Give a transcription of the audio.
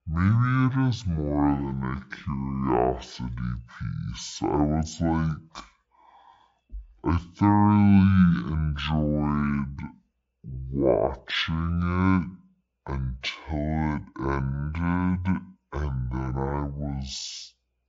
maybe it is more than a curiosity piece. I was like, I thoroughly enjoyed watching it until it ended, and then I was